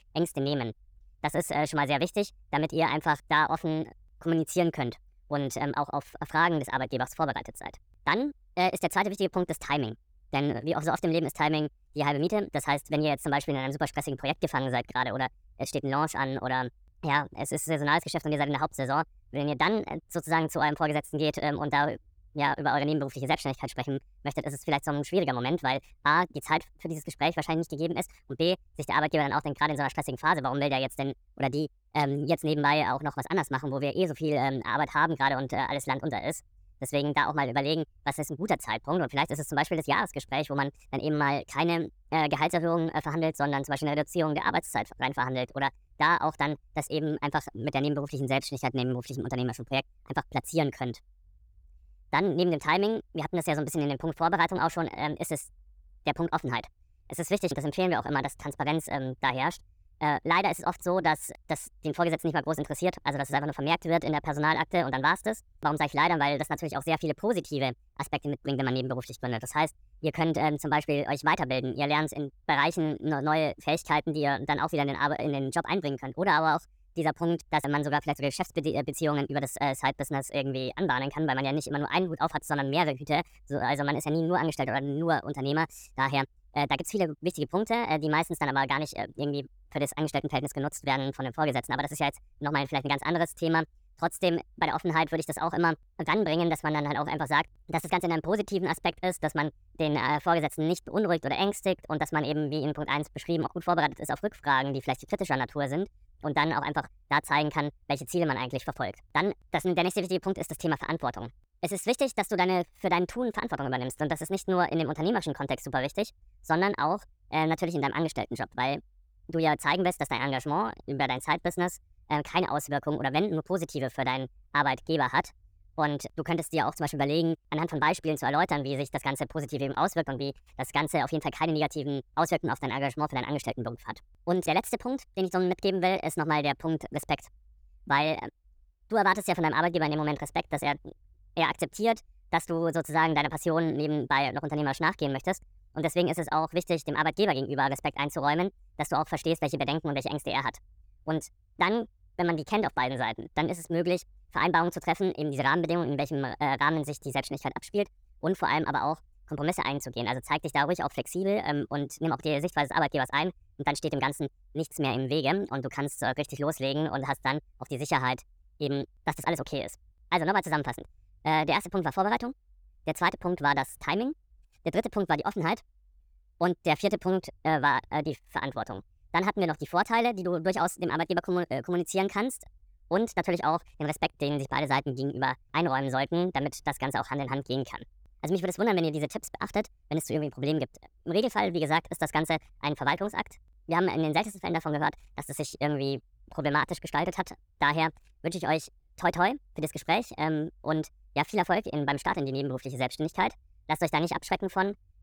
Ängste nehmen. Das ist äh, schon mal sehr wichtig, damit ihr einfach da offen kommunizieren könnt und ähm, auch auf Fragen des Arbeitgebers vorbereitet seid. Dann äh, ist der zweite wichtige Punkt das Timing, denn wie auch so oft im Leben ist Timing die halbe Miete. Das heißt, wenn ihr jetzt zum Beispiel in einem super stressigen Projekt gefangen seid gerade oder es steht ein Launch an oder ja, es ist saisonales Geschäft und ihr seid in der Hauptsaison. Wenn ihr dann sozusagen zu eurem Vorgesetzten geht ähm, und da, ja, über eure nebenberufliche Selbstständigkeit sprechen möchtet, ist es vielleicht so ein schwieriger Moment, weil A, die Zeit für dieses Gespräch wahrscheinlich nicht gegeben ist und B, sich der Arbeitgeber dann auch denn gerade in so einer stressigen Phase, warum will der jetzt denn oder die ähm, jetzt nebenbei auch noch was anders machen, wo wir eh so viel ähm, Arbeit haben gerade und äh, alles Land unter ist. Deswegen da auch mal überlegen, was ist ein guter Zeitpunkt? Und vielleicht ist es zum Beispiel das Jahresgespräch, wo man dann eben mal keine äh, Gehaltserhöhungen äh, verhandelt, sondern zum Beispiel eine Reduzierung der Arbeitszeit rein verhandelt. Oder da auch dann das eben einfach mit der nebenberuflichen Selbstständigkeit, nebenberuflichem Unternehmerischen Projekt einfach platzieren könnt. Dann neben dem Timing, wir hatten das ja so ein bisschen in dem Punkt Vorbereitung auch schon, ähm, ist es der Punkt Offenheit. Es ist wichtig, und das empfehlen wir auch immer, dass Transparenz ähm, da herrscht. Äh, leider ist es oft so, dass das den Vorgesetzten nicht mal groß interessiert, also dass es einfach nur vermerkt wird in der Personalakte und dann war es das. Warum sage ich leider? Weil das natürlich auch sehr viele positive Aspekte mitbringt, wenn man nebenberuflich gründet. Das heißt, ihr könnt ähm, zum Beispiel euch weiterbilden. Ihr lernt in Bereichen neue Fähigkeiten, die ihr dann auch wieder in den, Ar- in den Job einbringen könnt. Oder aber auch dieser Punkt, dass man sogar vielleicht sogar Geschäftsbeziehungen über das äh, Side-Business irgendwie anbahnen kann, weil man ja nicht immer nur einen Hut auf hat, sondern mehrere Hüte. So, also man ist ja nie nur Angestellter oder nur Unternehmer. Daher, äh, da gibt es viele wichtige Punkte, äh, die meistens dann aber gar nicht äh, irgendwie für das Angestelltenverhältnis genutzt werden von den Vorgesetzten. Aber das ist ja jetzt nochmal vielleicht ein ganz anderes Thema. Trotzdem, bei der Offenheit würde ich das auch immer ranbringen, dass man dann halt auch einfach sagt, dass das Ganze in einem positiven Aspekt ist, dass man den äh, Vorgesetzten nicht beunruhigt oder ängstigt und dass man eben, wie in Punkt 1 beschrieben, auch gut vorbereitet ist auf Rückfragen, die vielleicht kritischer Natur sind und dann auch einfach da zeigen kann, welche Ziele man eigentlich verfolgt. Dann, das, der nächste wichtige Punkt ist das Thema Verantwortung. Es ist wichtig, dass du deine für deinen Tun Verantwortung übernimmst und das ist nicht nur in dem unternehmerischen Kontext super wichtig, sondern auch äh, natürlich in deinem Angestelltenjob, weil du ja zeigen wirst, dass dein Engagement über dein Side-Business äh, keine Auswirkungen oder wenn nur positive für deinen Arbeitgeber hat und du könntest dir auch zum Beispiel überlegen, anhand von Beispielen zu erläutern, wie sich das Ganze positiv eben auswirkt und wie... Das Ganze auf jeden Fall keine negativen Auswirkungen auf dein Engagement für deinen Angestelltenberuf hat. Und der letzte Punkt, den ich so mitgeben will, ist nochmal der Punkt Respekt, weil äh, du erwartest ja von deinem Arbeitgeber in dem Moment Respekt, dass er er akzeptiert, dass du sozusagen deiner Passion nebenbei noch unternehmerisch nachgehen möchtest. Und deswegen ist es auch wichtig, dem Arbeitgeber gegenüber Respekt einzuräumen dass du auch verstehst, welche Bedenken und welche Ängste er hat. Und dann, wenn man die kennt auf beiden Seiten, dann ist es möglich, Vereinbarungen zu treffen, eben diese Rahmenbedingungen, in welchem äh, Rahmen sich die Selbstständigkeit abspielt und vor allem aber auch Kompromisse einzugehen. Also zeig dich da ruhig auch flexibel ähm, und nimm auch die Sichtweise des Arbeitgebers ein und dann steht dem Ganzen nichts mehr im Wege und du kannst äh, richtig loslegen und hast dann auch die Sicherheit eben dass das alles okay ist also nochmal zusammenfassend der erste punkt war vorbereitung der zweite punkt war das timing der dritte punkt war die offenheit und der vierte punkt war die verantwortung dann hatten wir noch die vorteile die du durchaus dem arbeitgeber kommunizieren kannst und natürlich auch den respekt den sich beide seiten gegenüber einräumen sollten damit das ganze auch hand in hand gehen kann also mich würde es wundern, wenn ihr diese Tipps beachtet, wenn es zu so irgendwie Problemen gibt. Im Regelfall, wie gesagt, ist das Ganze ein Verwaltungsakt. Wir haben in den seltensten Fällen davon gehört, dass es das sich irgendwie problematisch gestaltet hat. Daher wünsche ich euch toi toi für das Gespräch ähm, und ja viel Erfolg in, beim Start in die nebenberufliche Selbstständigkeit. Lasst euch da nicht abschrecken von